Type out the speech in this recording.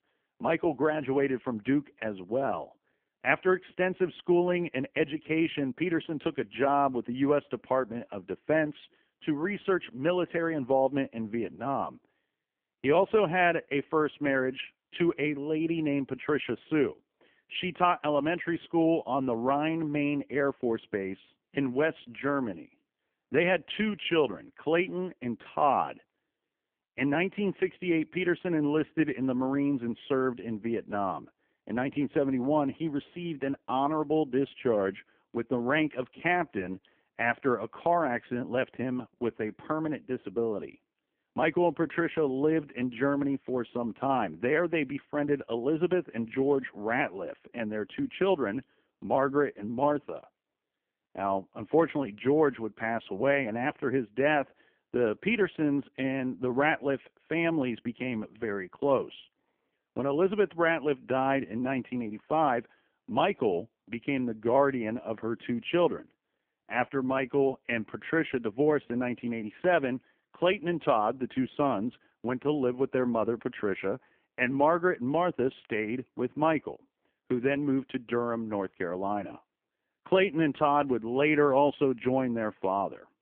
Michael graduated from Duke as well. After extensive schooling and education, Peterson took a job with the U.S. Department of Defense. To research military involvement in Vietnam, he also had a first marriage to a lady named Patricia Sue. She taught elementary school on the Rhine Main Air Force Base in West Germany. They had two children, Clayton and Todd. In 1968, Peterson enlisted in the Marines and served in Vietnam. In 1971, he received an honorable discharge with the rank of captain. After a car accident left him with a permanent disability, Michael and Patricia lived in Germany for some time. There, they befriended Elizabeth and George Ratliff and their two children, Margaret and Martha. Now, unfortunately, George would pass away, and after his death, the Petersons and the Ratliff families became very close. When Elizabeth Ratliff died in 1985, Michael became the guardian of her two children. After Michael and Patricia divorced in 1987, Clayton and Todd, the two sons, went to live with their mother, Patricia, and Margaret and Martha stayed with Michael, who then moved to Durham, North Carolina. Clayton and Todd would later also join their father.